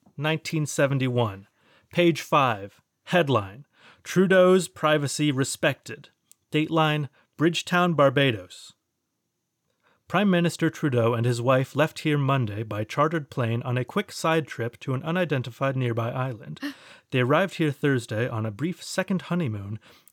Page 5. Headline Trudeau's Privacy Respected. Dateline Bridgetown, Barbados. Prime Minister Trudeau and his wife left here Monday by chartered plane on a quick side trip to an unidentified nearby island. they arrived here Thursday on a brief second honeymoon